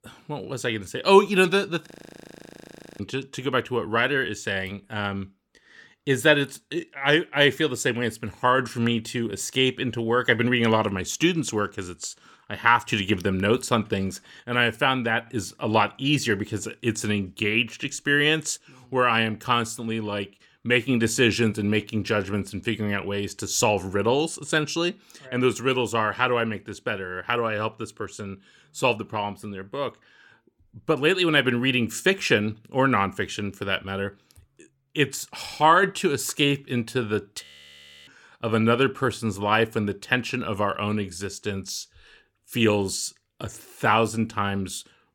what was I going to say? Oh, you know the the thing reading to, to go back to what Ryder is saying. Um, is that it's, it, I, I feel the same way. It's been hard for me to escape into work. I've been reading a lot of my students' work because it's, I have to, to give them notes on things. And I have found that is a lot easier because it's an engaged experience where I am constantly like making decisions and making judgments and figuring out ways to solve riddles, essentially. Right. And those riddles are how do I make this better? Or, how do I help this person solve the problems in their book? But lately, when I've been reading fiction or nonfiction for that matter, it's hard to escape into the tension of another person's life when the tension of our own existence feels a thousand times